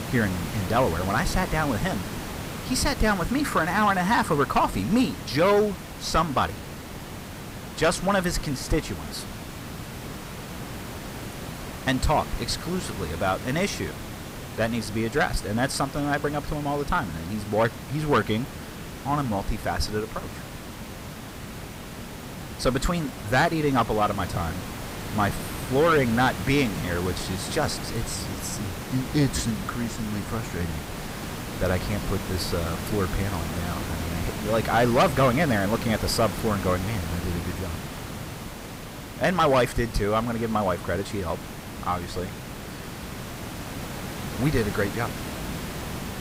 here in, in Delaware, when I sat down with him, he sat down with me for an hour and a half over coffee. Me, Joe somebody just one of his constituents and talked exclusively about an issue that needs to be addressed and that's something that I bring up to him all the time and he's work, he's working on a multifaceted approach so between that eating up a lot of my time my flooring not being here which is just it's it's it's increasingly frustrating that i can't put this uh, floor paneling down i mean i hate, like i love going in there and looking at the sub floor and going man i did a good job and my wife did too i'm going to give my wife credit she helped obviously we did a great job